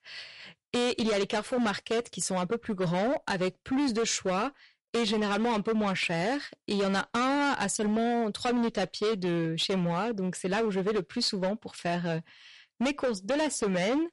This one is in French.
Et il y a les Carrefour Market qui sont un peu plus grands, avec plus de choix et généralement un peu moins chers. Il y en a un à seulement trois minutes à pied de chez moi. Donc c'est là où je vais le plus souvent pour faire mes courses de la semaine,